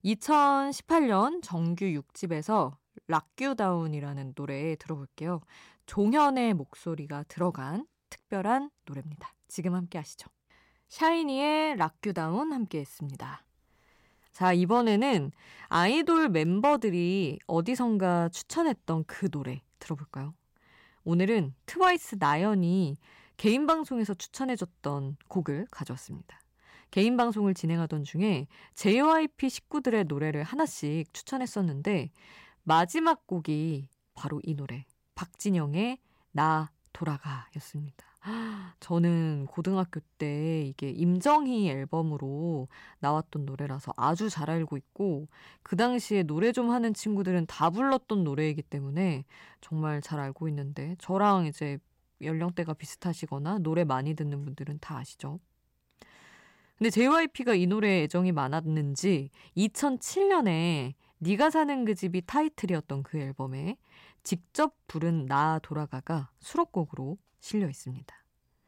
2018년 정규 6집에서 락규다운이라는 노래 들어볼게요. 종현의 목소리가 들어간 특별한 노래입니다. 지금 함께 하시죠. 샤이니의 락규다운 함께했습니다. 자 이번에는 아이돌 멤버들이 어디선가 추천했던 그 노래 들어볼까요? 오늘은 트와이스 나연이 개인 방송에서 추천해줬던 곡을 가져왔습니다. 개인 방송을 진행하던 중에 JYP 식구들의 노래를 하나씩 추천했었는데, 마지막 곡이 바로 이 노래, 박진영의 나 돌아가 였습니다. 저는 고등학교 때 이게 임정희 앨범으로 나왔던 노래라서 아주 잘 알고 있고, 그 당시에 노래 좀 하는 친구들은 다 불렀던 노래이기 때문에 정말 잘 알고 있는데, 저랑 이제 연령대가 비슷하시거나 노래 많이 듣는 분들은 다 아시죠? 근데 JYP가 이 노래에 애정이 많았는지, 2007년에 니가 사는 그 집이 타이틀이었던 그 앨범에 직접 부른 나 돌아가가 수록곡으로 실려 있습니다.